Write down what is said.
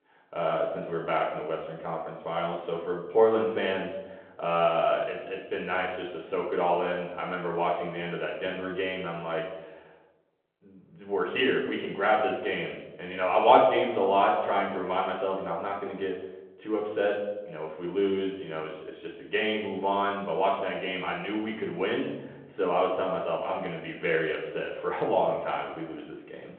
uh, since we were back in the Western Conference Finals. So for Portland fans, uh, it's, it's been nice just to soak it all in. I remember watching the end of that Denver game, and I'm like, we're here. We can grab this game. And, you know, I watch games a lot trying to remind myself, you know, I'm not going to get too upset. You know, if we lose, you know, it's, it's just a game, move on. But watching that game, I knew we could win. So I was telling myself, I'm going to be very upset for a long time if we lose this game.